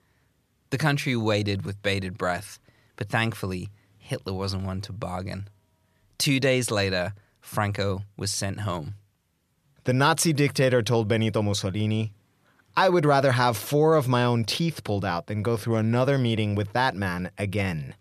The country waited with bated breath, but thankfully, Hitler wasn't one to bargain. Two days later, Franco was sent home. The Nazi dictator told Benito Mussolini. I would rather have four of my own teeth pulled out than go through another meeting with that man again.